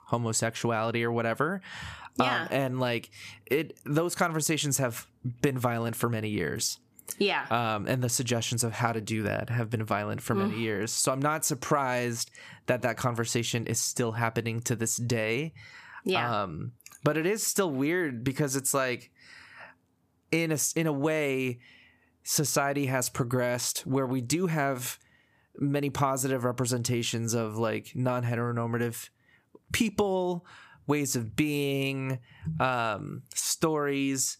homosexuality or whatever? Yeah, um, and like. It Those conversations have been violent for many years. Yeah., um, and the suggestions of how to do that have been violent for mm. many years. So I'm not surprised that that conversation is still happening to this day. Yeah, um, but it is still weird because it's like in a, in a way, society has progressed where we do have many positive representations of like non-heteronormative people, ways of being, um stories